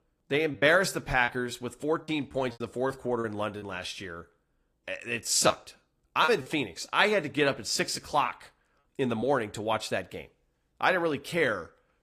They embarrassed the Packers with 14 points in the fourth quarter in London last year. It sucked. I'm in Phoenix. I had to get up at six o'clock in the morning to watch that game. I didn't really care